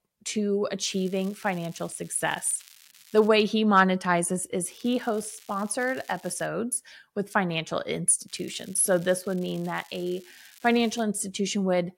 to achieving financial success. The way he monetizes is he hosts sponsored episodes with financial institutions. So, this would mean that a financial institution would